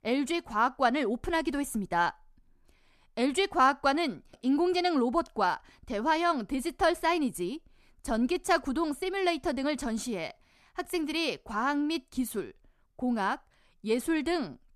LG과학관을 오픈하기도 했습니다. LG과학과는 인공지능 로봇과 대화형 디지털 사이니지, 전기차 구동 시뮬레이터 등을 전시해 학생들이 과학 및 기술, 공학, 예술 등